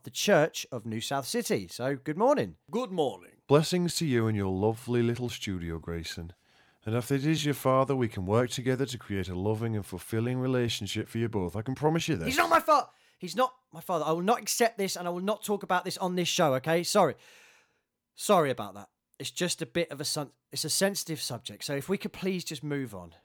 the Church of New South City. So, good morning. Good morning. Blessings to you and your lovely little studio, Grayson. And if it is your father, we can work together to create a loving and fulfilling relationship for you both. I can promise you that. He's not my father! He's not my father. I will not accept this and I will not talk about this on this show, okay? Sorry. Sorry about that. It's just a bit of a... Sun- it's a sensitive subject, so if we could please just move on,